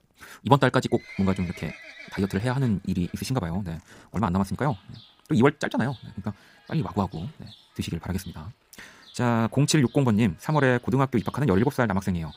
이번 달까지 꼭 뭔가 좀 이렇게 다이어트를 해야 하는 일이 있으신가 봐요. 네. 얼마 안 남았으니까요. 네. 또 2월 짧잖아요. 네. 그러니까 빨리 와구하고, 네. 드시길 바라겠습니다. 자0760 번님, 3월에 고등학교 입학하는 17살 남학생이에요.